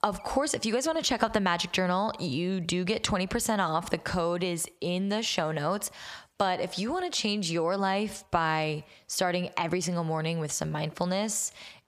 of course if you guys want to check out the magic journal you do get 20% off the code is in the show notes but, if you want to change your life by starting every single morning with some mindfulness